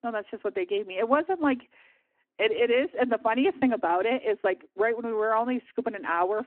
No, that's just what they gave me. It wasn't like, it. it is. And the funniest thing about it is like right when we were only scooping an hour